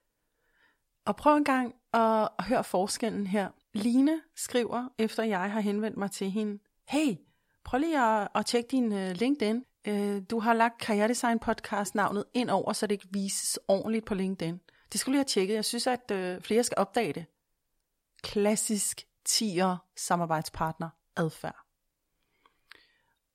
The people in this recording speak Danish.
Og prøv en gang og hør forskellen her. Line skriver, efter jeg har henvendt mig til hende, hey, prøv lige at, at tjekke din uh, LinkedIn. Uh, du har lagt Design podcast navnet ind over, så det ikke vises ordentligt på LinkedIn. Det skulle jeg have tjekket. Jeg synes, at uh, flere skal opdage det. Klassisk tier samarbejdspartner adfærd.